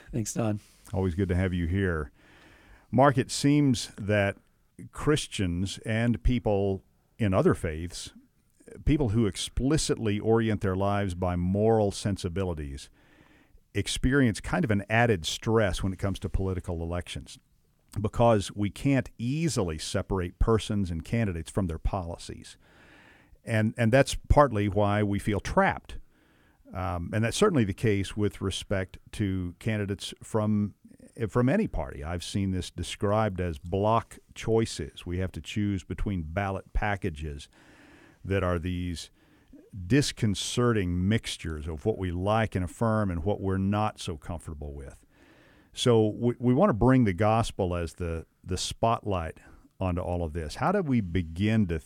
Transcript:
Thanks, Don. Always good to have you here. Mark, it seems that Christians and people in other faiths, people who explicitly orient their lives by moral sensibilities, experience kind of an added stress when it comes to political elections, because we can't easily separate persons and candidates from their policies, and and that's partly why we feel trapped, um, and that's certainly the case with respect to candidates from from any party, i've seen this described as block choices. we have to choose between ballot packages that are these disconcerting mixtures of what we like and affirm and what we're not so comfortable with. so we, we want to bring the gospel as the, the spotlight onto all of this. how do we begin to